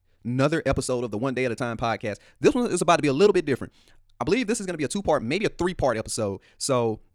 another episode of the One Day at a Time podcast. This one is about to be a little bit different. I believe this is going to be a two-part, maybe a three-part episode. So